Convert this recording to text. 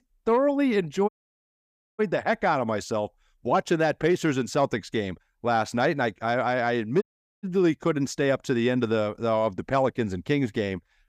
thoroughly enjoyed the heck out of myself watching that Pacers and Celtics game last night and i i i admittedly couldn't stay up to the end of the uh, of the pelicans and kings game